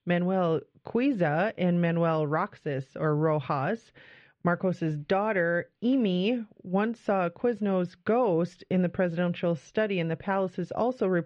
Manuel Cuiza and Manuel Roxas, or Rojas. Marcos's daughter, Emy, once saw a Quizno's ghost in the presidential study, and the palace is also